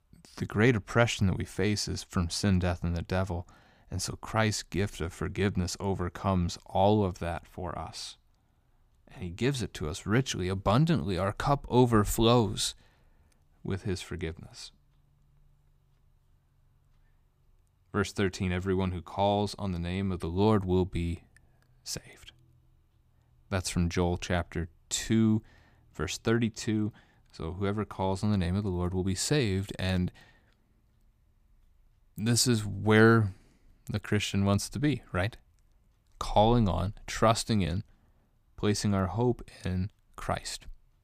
the great oppression that we face is from sin, death, and the devil. And so Christ's gift of forgiveness overcomes all of that for us. And he gives it to us richly, abundantly. Our cup overflows with his forgiveness. Verse 13 Everyone who calls on the name of the Lord will be saved. That's from Joel chapter 2. 2 verse 32 so whoever calls on the name of the lord will be saved and this is where the christian wants to be right calling on trusting in placing our hope in christ